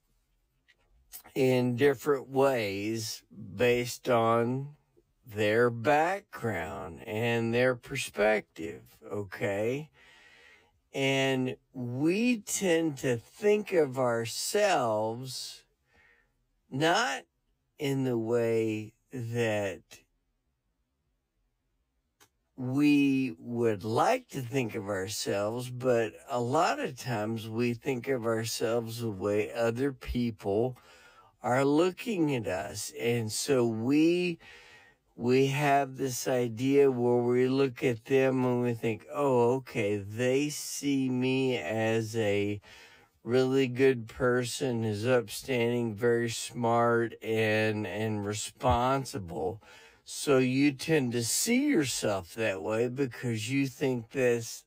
in different ways based on their background and their perspective, okay? And we tend to think of ourselves not in the way that we would like to think of ourselves, but a lot of times we think of ourselves the way other people are looking at us. And so we we have this idea where we look at them and we think oh okay they see me as a really good person who's upstanding very smart and and responsible so you tend to see yourself that way because you think that